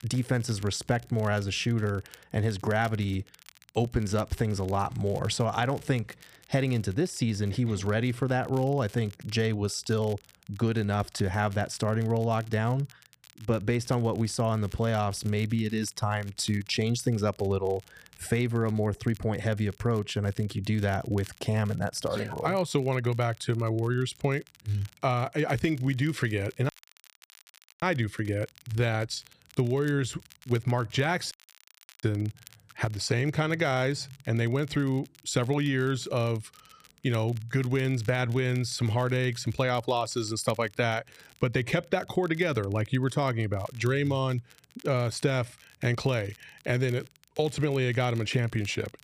defenses respect more as a shooter, and his gravity opens up things a lot more. So, I don't think heading into this season, he was mm-hmm. ready for that role. I think Jay was still. Good enough to have that starting role locked down, but based on what we saw in the playoffs, maybe it is time to change things up a little, favor a more three-point heavy approach, and I think you do that with Cam in that starting so, role. I also want to go back to my Warriors point. Mm-hmm. Uh, I, I think we do forget, and I do forget, that the Warriors with Mark Jackson had the same kind of guys, and they went through several years of, you know, good wins, bad wins, some heartaches, some playoff losses, and stuff like that. But they kept that core together, like you were talking about Draymond, uh, Steph, and Clay. And then it, ultimately, it got him a championship.